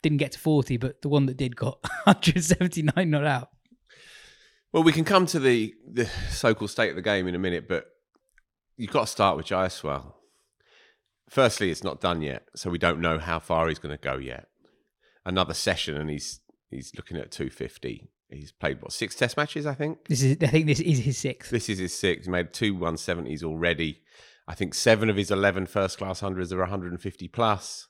didn't get to 40 but the one that did got 179 not out well we can come to the the so-called state of the game in a minute but you've got to start with as well firstly it's not done yet so we don't know how far he's going to go yet another session and he's he's looking at 250 he's played what, six test matches i think this is i think this is his sixth this is his sixth he made two 170s already i think seven of his 11 first-class hundreds are 150 plus